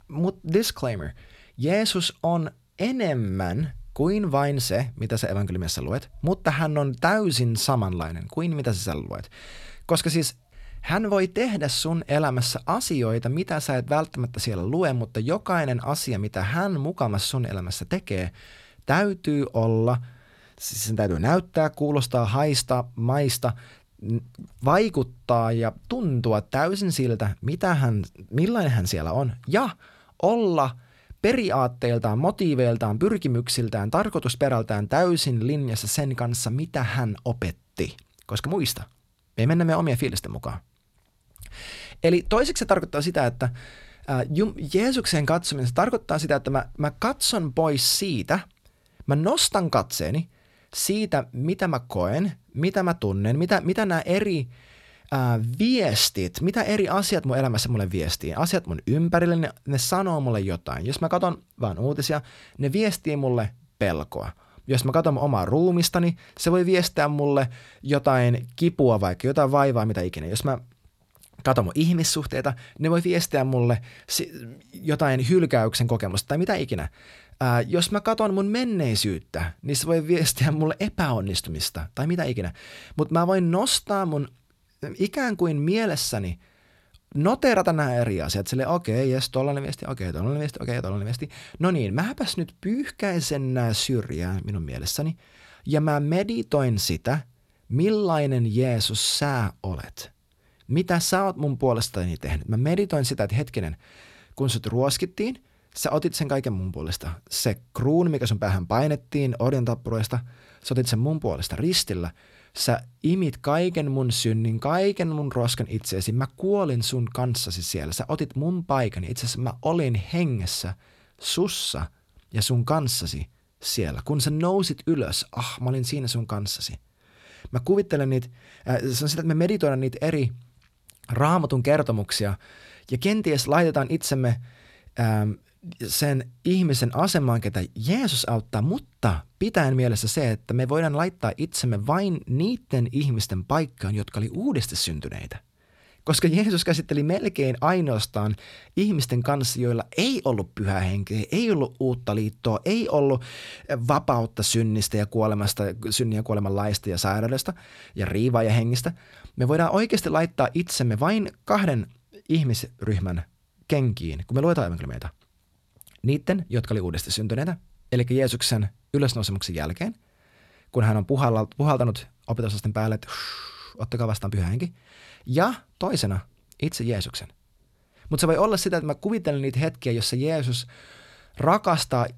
Mutta disclaimer, Jeesus on enemmän kuin vain se, mitä sä evankeliumissa luet, mutta hän on täysin samanlainen kuin mitä sä, sä luet. Koska siis. Hän voi tehdä sun elämässä asioita, mitä sä et välttämättä siellä lue, mutta jokainen asia, mitä hän mukana sun elämässä tekee, täytyy olla, siis sen täytyy näyttää, kuulostaa, haista, maista, vaikuttaa ja tuntua täysin siltä, mitä hän, millainen hän siellä on ja olla periaatteiltaan, motiiveiltaan, pyrkimyksiltään, tarkoitusperältään täysin linjassa sen kanssa, mitä hän opetti. Koska muista, me ei mennä meidän omia fiilisten mukaan. Eli toiseksi se tarkoittaa sitä, että Jeesuksen katsominen tarkoittaa sitä, että mä, mä katson pois siitä, mä nostan katseeni siitä, mitä mä koen, mitä mä tunnen, mitä, mitä nämä eri äh, viestit, mitä eri asiat mun elämässä mulle viestii. Asiat mun ympärille, ne, ne sanoo mulle jotain. Jos mä katson, vaan uutisia, ne viestii mulle pelkoa. Jos mä katson omaa ruumistani, se voi viestää mulle jotain kipua vaikka jotain vaivaa, mitä ikinä. Jos mä Kato mun ihmissuhteita, ne voi viestiä mulle jotain hylkäyksen kokemusta tai mitä ikinä. Ää, jos mä katon mun menneisyyttä, niin se voi viestiä mulle epäonnistumista tai mitä ikinä. Mutta mä voin nostaa mun ikään kuin mielessäni, noterata nämä eri asiat, sille, okei, okay, jos tuollainen viesti, okei, okay, tuollainen viesti, okei, okay, tuollainen viesti. No niin, mähäpäs nyt pyyhkäisen nämä syrjään minun mielessäni ja mä meditoin sitä, millainen Jeesus sä olet. Mitä sä oot mun puolestani tehnyt? Mä meditoin sitä, että hetkinen, kun sut ruoskittiin, sä otit sen kaiken mun puolesta. Se kruun, mikä sun päähän painettiin orjantapuroista, sä otit sen mun puolesta ristillä. Sä imit kaiken mun synnin, kaiken mun roskan itseesi. Mä kuolin sun kanssasi siellä. Sä otit mun paikani. Itse asiassa mä olin hengessä sussa ja sun kanssasi siellä. Kun sä nousit ylös, ah, oh, mä olin siinä sun kanssasi. Mä kuvittelen niitä, äh, se on sitä, että mä meditoidaan niitä eri, raamatun kertomuksia ja kenties laitetaan itsemme äm, sen ihmisen asemaan, ketä Jeesus auttaa, mutta pitäen mielessä se, että me voidaan laittaa itsemme vain niiden ihmisten paikkaan, jotka oli uudesti syntyneitä. Koska Jeesus käsitteli melkein ainoastaan ihmisten kanssa, joilla ei ollut pyhää henkeä, ei ollut uutta liittoa, ei ollut vapautta synnistä ja kuolemasta, synniä ja kuoleman laista ja sairaudesta ja riiva ja hengistä me voidaan oikeasti laittaa itsemme vain kahden ihmisryhmän kenkiin, kun me luetaan evankeliumeita. Niiden, jotka oli uudesti syntyneitä, eli Jeesuksen ylösnousemuksen jälkeen, kun hän on puhaltanut opetusasteen päälle, että ottakaa vastaan pyhä henki. Ja toisena, itse Jeesuksen. Mutta se voi olla sitä, että mä kuvitelen niitä hetkiä, jossa Jeesus rakastaa,